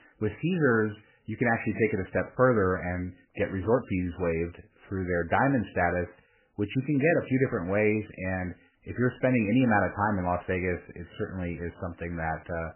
With Caesars. You can actually take it a step further and get resort fees waived through their Diamond status, which you can get a few different ways. And if you're spending any amount of time in Las Vegas, it certainly is something that